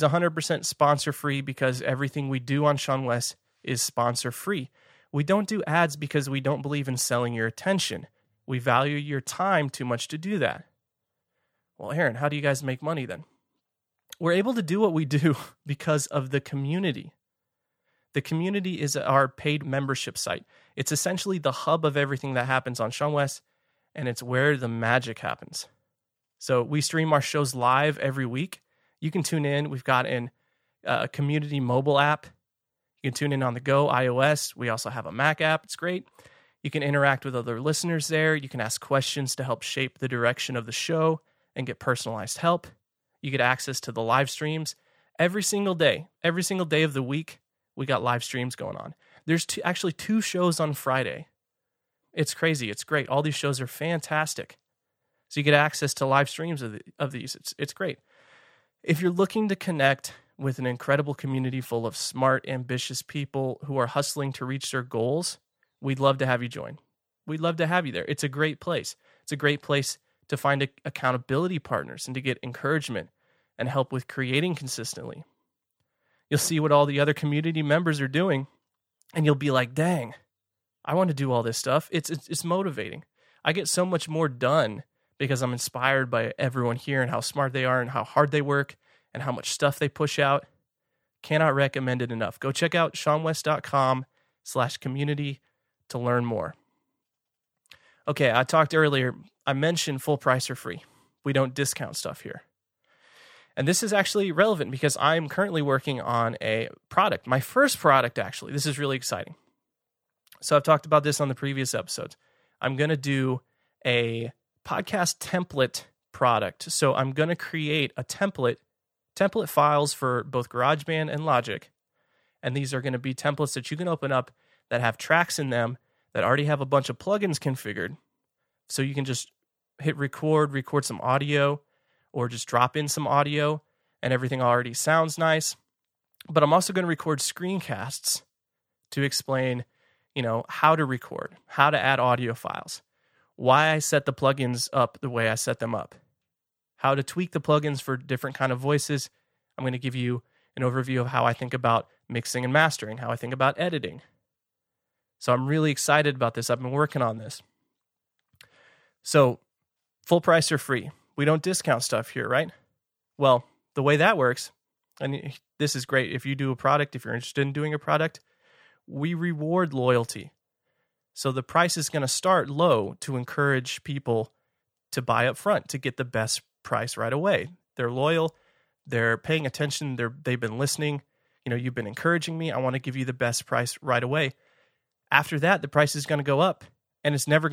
100% sponsor free because everything we do on Sean West is sponsor free. We don't do ads because we don't believe in selling your attention. We value your time too much to do that. Well, Aaron, how do you guys make money then? We're able to do what we do because of the community. The community is our paid membership site, it's essentially the hub of everything that happens on Sean West, and it's where the magic happens. So, we stream our shows live every week. You can tune in. We've got a uh, community mobile app. You can tune in on the Go iOS. We also have a Mac app. It's great. You can interact with other listeners there. You can ask questions to help shape the direction of the show and get personalized help. You get access to the live streams every single day, every single day of the week. We got live streams going on. There's two, actually two shows on Friday. It's crazy. It's great. All these shows are fantastic. So, you get access to live streams of, the, of these. It's, it's great. If you're looking to connect with an incredible community full of smart, ambitious people who are hustling to reach their goals, we'd love to have you join. We'd love to have you there. It's a great place. It's a great place to find a, accountability partners and to get encouragement and help with creating consistently. You'll see what all the other community members are doing, and you'll be like, dang, I want to do all this stuff. It's, it's, it's motivating. I get so much more done because i'm inspired by everyone here and how smart they are and how hard they work and how much stuff they push out cannot recommend it enough go check out shawnwest.com slash community to learn more okay i talked earlier i mentioned full price or free we don't discount stuff here and this is actually relevant because i'm currently working on a product my first product actually this is really exciting so i've talked about this on the previous episodes i'm going to do a podcast template product so i'm going to create a template template files for both garageband and logic and these are going to be templates that you can open up that have tracks in them that already have a bunch of plugins configured so you can just hit record record some audio or just drop in some audio and everything already sounds nice but i'm also going to record screencasts to explain you know how to record how to add audio files why i set the plugins up the way i set them up how to tweak the plugins for different kind of voices i'm going to give you an overview of how i think about mixing and mastering how i think about editing so i'm really excited about this i've been working on this so full price or free we don't discount stuff here right well the way that works and this is great if you do a product if you're interested in doing a product we reward loyalty so the price is going to start low to encourage people to buy up front to get the best price right away they're loyal they're paying attention they're, they've been listening you know you've been encouraging me i want to give you the best price right away after that the price is going to go up and it's never